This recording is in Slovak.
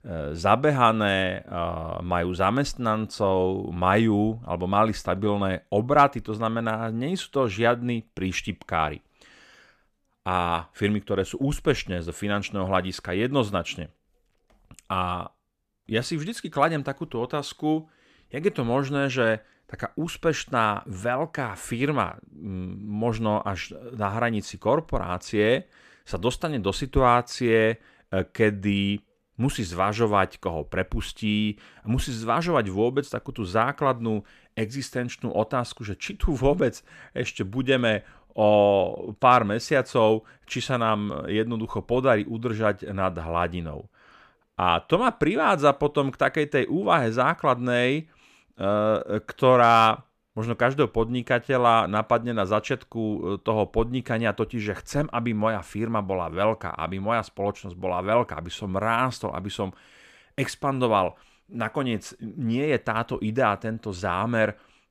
zabehané, majú zamestnancov, majú alebo mali stabilné obraty, to znamená, nie sú to žiadni príštipkári. A firmy, ktoré sú úspešne z finančného hľadiska jednoznačne. A ja si vždycky kladem takúto otázku, jak je to možné, že taká úspešná veľká firma, možno až na hranici korporácie, sa dostane do situácie, kedy Musí zvažovať, koho prepustí, musí zvažovať vôbec takúto základnú existenčnú otázku, že či tu vôbec ešte budeme o pár mesiacov, či sa nám jednoducho podarí udržať nad hladinou. A to ma privádza potom k takej tej úvahe základnej, ktorá možno každého podnikateľa napadne na začiatku toho podnikania, totiž, že chcem, aby moja firma bola veľká, aby moja spoločnosť bola veľká, aby som rástol, aby som expandoval. Nakoniec nie je táto idea, tento zámer